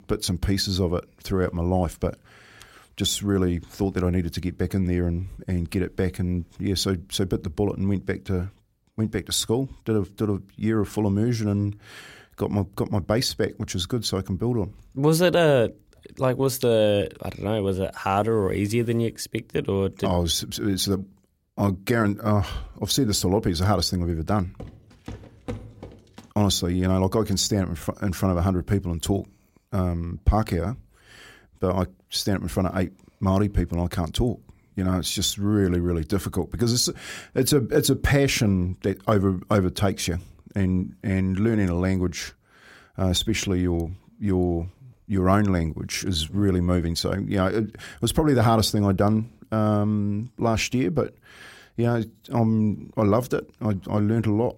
bits and pieces of it throughout my life, but just really thought that I needed to get back in there and and get it back, and yeah, so so bit the bullet and went back to. Went back to school, did a, did a year of full immersion and got my got my base back, which is good, so I can build on. Was it a like? Was the I don't know. Was it harder or easier than you expected? Or did oh, it's the I guarantee. Oh, I've said this to a lot. Of people, it's the hardest thing I've ever done. Honestly, you know, like I can stand up in front of hundred people and talk um, parkour, but I stand up in front of eight Māori people, and I can't talk. You know, it's just really, really difficult because it's a, it's a, it's a passion that over, overtakes you. And, and learning a language, uh, especially your, your, your own language, is really moving. So, you know, it was probably the hardest thing I'd done um, last year. But, yeah, you know, I loved it. I, I learned a lot, uh,